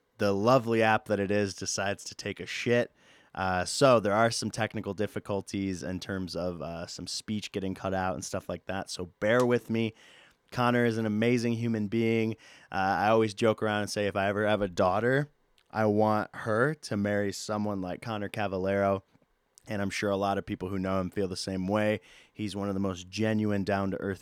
the lovely app that it is, decides to take a shit. Uh, so there are some technical difficulties in terms of uh, some speech getting cut out and stuff like that. So bear with me. Connor is an amazing human being. Uh, I always joke around and say if I ever have a daughter, I want her to marry someone like Connor Cavallero and i'm sure a lot of people who know him feel the same way he's one of the most genuine down-to-earth